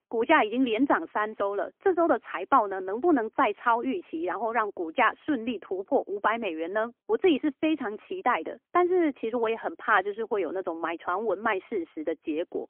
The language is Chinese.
股价已经连涨三周了。这周的财报呢，能不能再超预期，然后让股价顺利突破五百美元呢？我自己是非常期待的，但是其实我也很怕，就是会有那种买传闻卖事实的结果